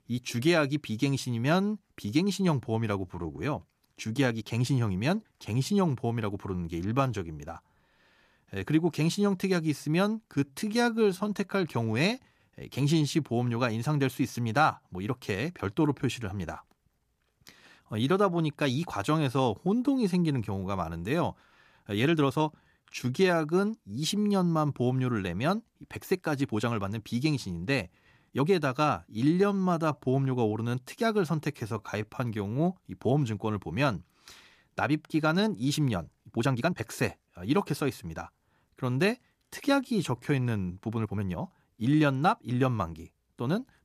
이 주계약이 비갱신이면 비갱신형 보험이라고 부르고요. 주계약이 갱신형이면 갱신형 보험이라고 부르는 게 일반적입니다. 그리고 갱신형 특약이 있으면 그 특약을 선택할 경우에 갱신 시 보험료가 인상될 수 있습니다. 뭐 이렇게 별도로 표시를 합니다. 이러다 보니까 이 과정에서 혼동이 생기는 경우가 많은데요. 예를 들어서 주계약은 20년만 보험료를 내면 100세까지 보장을 받는 비갱신인데 여기에다가 1년마다 보험료가 오르는 특약을 선택해서 가입한 경우 이 보험 증권을 보면 납입 기간은 20년, 보장 기간 100세 이렇게 써 있습니다. 그런데 특약이 적혀 있는 부분을 보면요. 1년 납 1년 만기 또는